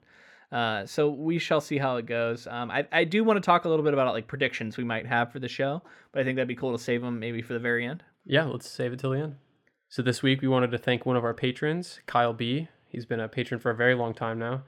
uh, so we shall see how it goes. Um, I, I do want to talk a little bit about like predictions we might have for the show, but I think that'd be cool to save them maybe for the very end. Yeah, let's save it till the end. So this week we wanted to thank one of our patrons, Kyle B. He's been a patron for a very long time now.